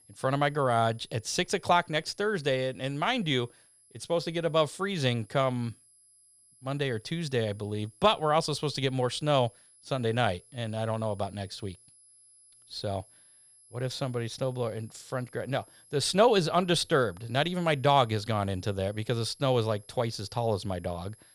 in front of my garage at six o'clock next Thursday and, and mind you, it's supposed to get above freezing come Monday or Tuesday I believe, but we're also supposed to get more snow Sunday night and I don't know about next week so. What if somebody snowblower in front? No, the snow is undisturbed. Not even my dog has gone into there because the snow is like twice as tall as my dog,